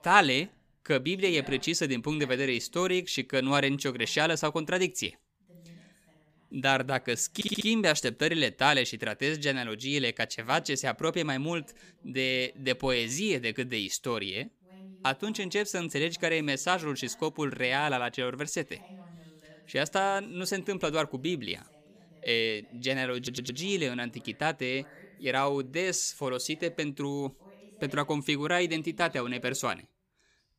tale că Biblia e precisă din punct de vedere istoric și că nu are nicio greșeală sau contradicție. Dar dacă schimbi așteptările tale și tratezi genealogiile ca ceva ce se apropie mai mult de, de poezie decât de istorie, atunci începi să înțelegi care e mesajul și scopul real al acelor versete. Și asta nu se întâmplă doar cu Biblia. E, genealogiile în Antichitate erau des folosite pentru, pentru a configura identitatea unei persoane.